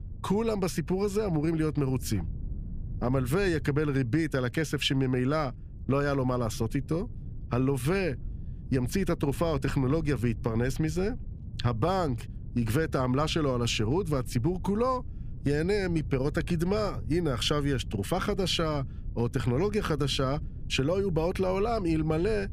כולם בסיפור הזה אמורים להיות מרוצים. המלווה יקבל ריבית על הכסף שממילא לא היה לו מה לעשות איתו, הלווה ימציא את התרופה או טכנולוגיה ויתפרנס מזה, הבנק יגבה את העמלה שלו על השירות, והציבור כולו ייהנה מפירות הקדמה, הנה עכשיו יש תרופה חדשה או טכנולוגיה חדשה שלא היו באות לעולם אלמלא